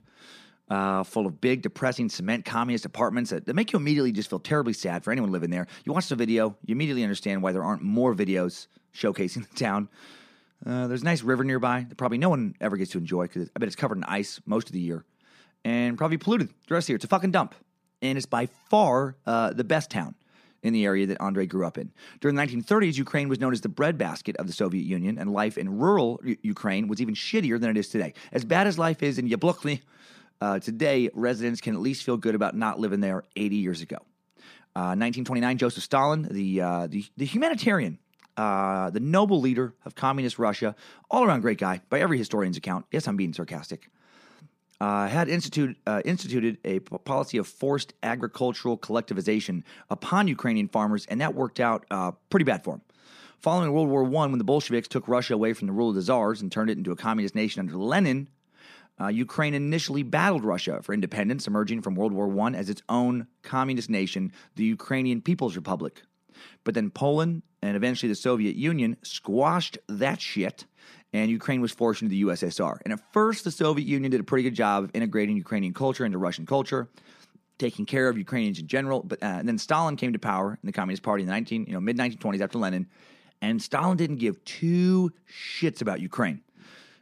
uh, full of big, depressing cement communist apartments that, that make you immediately just feel terribly sad for anyone living there. You watch the video, you immediately understand why there aren't more videos showcasing the town. Uh, there's a nice river nearby that probably no one ever gets to enjoy because I bet it's covered in ice most of the year and probably polluted the rest of the year. It's a fucking dump, and it's by far uh, the best town. In the area that Andre grew up in during the 1930s, Ukraine was known as the breadbasket of the Soviet Union, and life in rural U- Ukraine was even shittier than it is today. As bad as life is in Yeblokhne, uh today, residents can at least feel good about not living there 80 years ago. Uh, 1929, Joseph Stalin, the uh, the, the humanitarian, uh, the noble leader of communist Russia, all around great guy by every historian's account. Yes, I'm being sarcastic. Uh, had institute, uh, instituted a p- policy of forced agricultural collectivization upon ukrainian farmers and that worked out uh, pretty bad for them. following world war i when the bolsheviks took russia away from the rule of the czars and turned it into a communist nation under lenin uh, ukraine initially battled russia for independence emerging from world war i as its own communist nation the ukrainian people's republic but then poland and eventually the soviet union squashed that shit. And Ukraine was forced into the USSR, and at first, the Soviet Union did a pretty good job of integrating Ukrainian culture into Russian culture, taking care of Ukrainians in general. But uh, and then Stalin came to power in the Communist Party in the nineteen, you know, mid nineteen twenties after Lenin, and Stalin didn't give two shits about Ukraine.